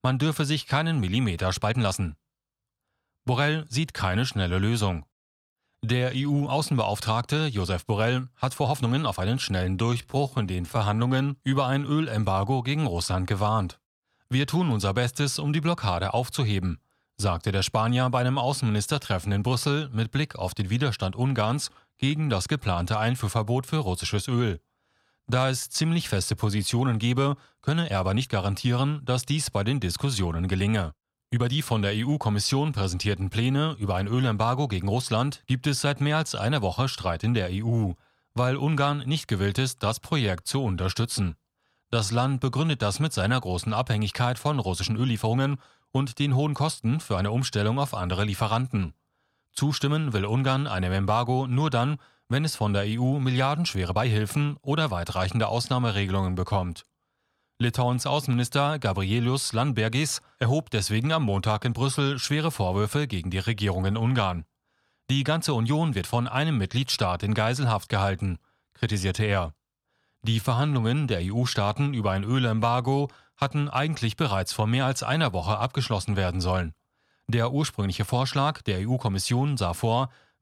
Man dürfe sich keinen Millimeter spalten lassen. Borrell sieht keine schnelle Lösung. Der EU-Außenbeauftragte Josef Borrell hat vor Hoffnungen auf einen schnellen Durchbruch in den Verhandlungen über ein Ölembargo gegen Russland gewarnt. Wir tun unser Bestes, um die Blockade aufzuheben, sagte der Spanier bei einem Außenministertreffen in Brüssel mit Blick auf den Widerstand Ungarns gegen das geplante Einfuhrverbot für russisches Öl. Da es ziemlich feste Positionen gebe, könne er aber nicht garantieren, dass dies bei den Diskussionen gelinge. Über die von der EU-Kommission präsentierten Pläne über ein Ölembargo gegen Russland gibt es seit mehr als einer Woche Streit in der EU, weil Ungarn nicht gewillt ist, das Projekt zu unterstützen. Das Land begründet das mit seiner großen Abhängigkeit von russischen Öllieferungen und den hohen Kosten für eine Umstellung auf andere Lieferanten. Zustimmen will Ungarn einem Embargo nur dann, wenn es von der EU milliardenschwere Beihilfen oder weitreichende Ausnahmeregelungen bekommt. Litauens Außenminister Gabrielius Landbergis erhob deswegen am Montag in Brüssel schwere Vorwürfe gegen die Regierung in Ungarn. Die ganze Union wird von einem Mitgliedstaat in Geiselhaft gehalten, kritisierte er. Die Verhandlungen der EU-Staaten über ein Ölembargo hatten eigentlich bereits vor mehr als einer Woche abgeschlossen werden sollen. Der ursprüngliche Vorschlag der EU-Kommission sah vor,